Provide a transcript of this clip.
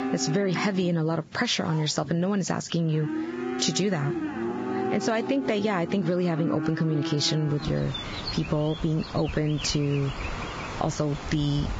that's very heavy and a lot of pressure on yourself and no one is asking you to do that. and so i think that, yeah, i think really having open communication with your people, being open to also the